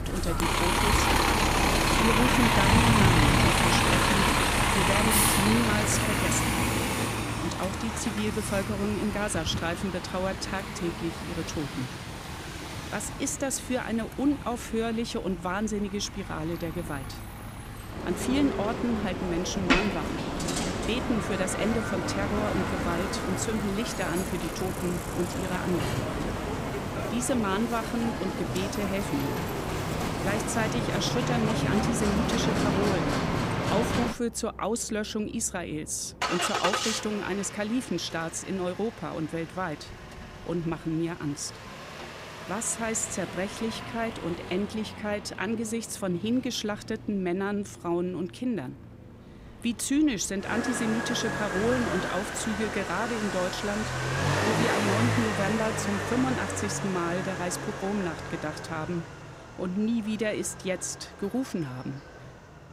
unter die Fotos Wir rufen deinen Namen und versprechen, wir werden dich niemals vergessen. Und auch die Zivilbevölkerung im Gazastreifen betrauert tagtäglich ihre Toten. Was ist das für eine unaufhörliche und wahnsinnige Spirale der Gewalt? An vielen Orten halten Menschen Mahnwache, beten für das Ende von Terror und Gewalt und zünden Lichter an für die Toten und ihre Angehörigen. Diese Mahnwachen und Gebete helfen mir. Gleichzeitig erschüttern mich antisemitische Parolen. Aufrufe zur Auslöschung Israels und zur Aufrichtung eines Kalifenstaats in Europa und weltweit und machen mir Angst. Was heißt Zerbrechlichkeit und Endlichkeit angesichts von hingeschlachteten Männern, Frauen und Kindern? Wie zynisch sind antisemitische Parolen und Aufzüge gerade in Deutschland, wo wir am 9. November zum 85. Mal der Reichspogromnacht gedacht haben und nie wieder ist jetzt gerufen haben?